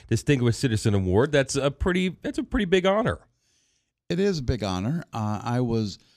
Distinguished Citizen Award. That's a pretty, that's a pretty big honor. It is a big honor. Uh, I was